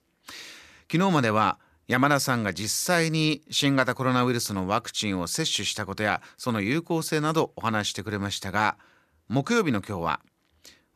。昨日までは山田さんが実際に新型コロナウイルスのワクチンを接種したことやその有効性などお話してくれましたが木曜日の今日は